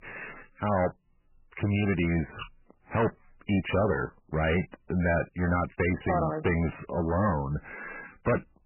how communities help each other, right? And that you're not facing poorly. things alone. But